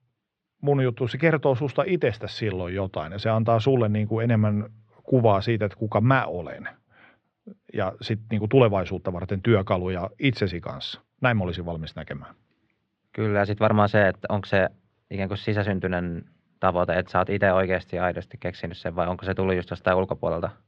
mun juttu. Se kertoo susta itsestä silloin jotain ja se antaa sulle niin kuin enemmän kuvaa siitä, että kuka mä olen. Ja sitten niinku tulevaisuutta varten työkaluja itsesi kanssa. Näin mä olisin valmis näkemään. Kyllä ja sitten varmaan se, että onko se ikään kuin sisäsyntyinen tavoite, että sä oot itse oikeasti ja aidosti keksinyt sen vai onko se tullut just tästä ulkopuolelta.